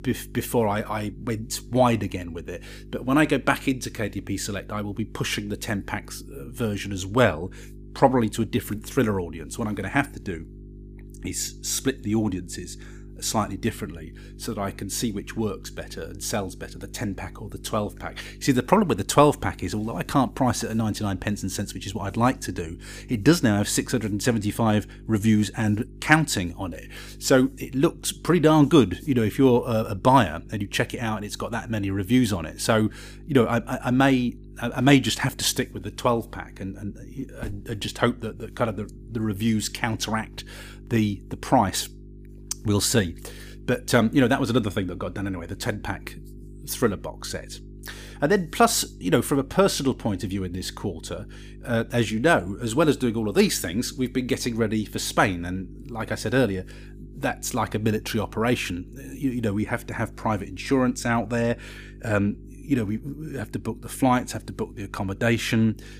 b- before I, I went wide again with it. But when I go back into KDP Select, I will be pushing the ten packs version as well. Probably to a different thriller audience. What I'm going to have to do is split the audiences slightly differently so that I can see which works better and sells better, the 10 pack or the 12 pack. You see, the problem with the 12 pack is although I can't price it at 99 pence and cents, which is what I'd like to do, it does now have 675 reviews and counting on it. So it looks pretty darn good, you know, if you're a buyer and you check it out and it's got that many reviews on it. So, you know, I, I, I may. I may just have to stick with the twelve pack and and, and just hope that, that kind of the the reviews counteract the the price. We'll see, but um, you know that was another thing that got done anyway. The ten pack thriller box set, and then plus you know from a personal point of view in this quarter, uh, as you know, as well as doing all of these things, we've been getting ready for Spain, and like I said earlier, that's like a military operation. You, you know, we have to have private insurance out there. Um, you know, we have to book the flights, have to book the accommodation.